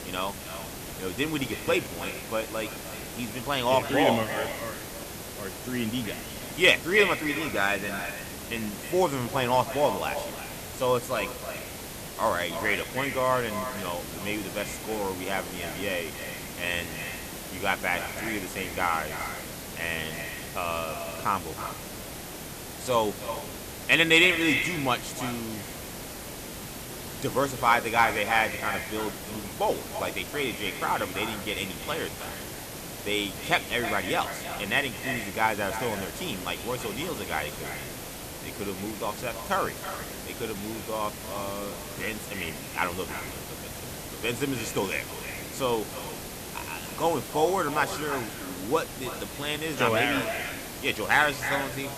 You know, you know, didn't really get play Good. point, but like. He's been playing all three ball. of them are, are, are three and D guys. Yeah, three of them are three D guys and and four of them have been playing off ball the last year. So it's like, all right, you traded a point guard and you know, maybe the best scorer we have in the NBA, and you got back three of the same guys and uh combo guard. So and then they didn't really do much to diversify the guys they had to kind of build moving forward. Like they traded Jay Crowder, but they didn't get any players back. They kept everybody else, and that includes the guys that are still on their team, like Royce O'Neal's a the guy they could have moved. They could have moved off Seth Curry. They could have moved off uh, Ben. I mean, I don't know if they could have moved off Ben Simmons, but Ben Simmons is still there. So uh, going forward, I'm not sure what the, the plan is Joe now, maybe, Harris. yeah, Joe Harris is still on the team.